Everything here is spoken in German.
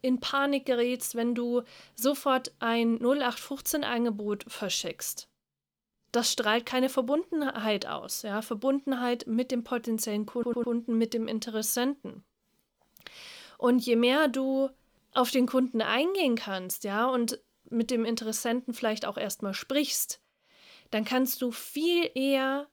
in Panik gerätst, wenn du sofort ein 0815 Angebot verschickst? Das strahlt keine Verbundenheit aus, ja, Verbundenheit mit dem potenziellen Kunden, mit dem Interessenten. Und je mehr du auf den Kunden eingehen kannst, ja, und mit dem Interessenten vielleicht auch erstmal sprichst, dann kannst du viel eher